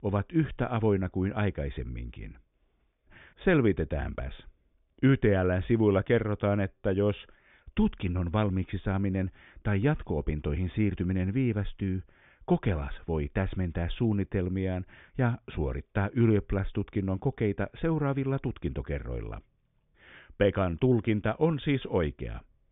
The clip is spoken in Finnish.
ovat yhtä avoina kuin aikaisemminkin? Selvitetäänpäs. YTLn sivuilla kerrotaan, että jos tutkinnon valmiiksi saaminen tai jatko-opintoihin siirtyminen viivästyy, Kokelas voi täsmentää suunnitelmiaan ja suorittaa ylioppilastutkinnon kokeita seuraavilla tutkintokerroilla. Pekan tulkinta on siis oikea.